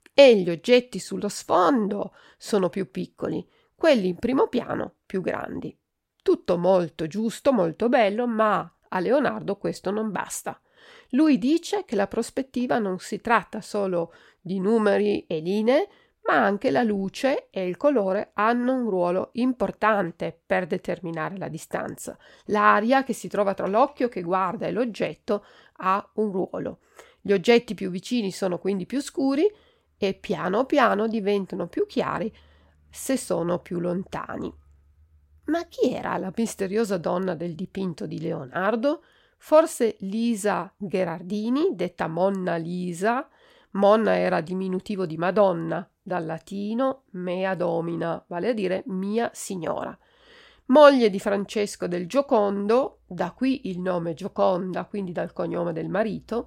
e gli oggetti sullo sfondo sono più piccoli, quelli in primo piano più grandi. Tutto molto giusto, molto bello, ma a Leonardo questo non basta. Lui dice che la prospettiva non si tratta solo di numeri e linee, ma anche la luce e il colore hanno un ruolo importante per determinare la distanza. L'aria che si trova tra l'occhio che guarda e l'oggetto ha un ruolo. Gli oggetti più vicini sono quindi più scuri e piano piano diventano più chiari se sono più lontani. Ma chi era la misteriosa donna del dipinto di Leonardo? Forse Lisa Gherardini, detta Monna Lisa, monna era diminutivo di Madonna, dal latino mea domina, vale a dire mia signora. Moglie di Francesco del Giocondo, da qui il nome Gioconda, quindi dal cognome del marito,